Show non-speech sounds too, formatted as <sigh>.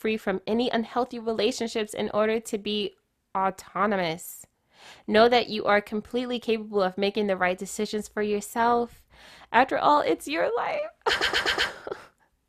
from any unhealthy relationships in order to be autonomous. Know that you are completely capable of making the right decisions for yourself. After all, it's your life. <laughs>